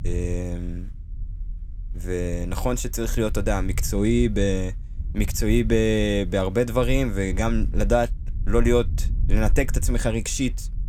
אה, ונכון שצריך להיות, אתה יודע, מקצועי ב... מקצועי בהרבה דברים, וגם לדעת לא להיות, לנתק את עצמך רגשית